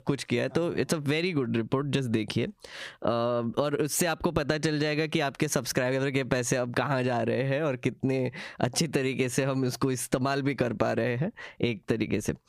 कुछ किया है तो it's a very good report just देखिए और उससे आपको पता चल जाएगा कि आपके सब्सक्राइबर के पैसे अब कहाँ जा रहे हैं और कितने अच्छे तरीके से हम उसको इस्तेमाल भी कर पा रहे हैं एक तरीके से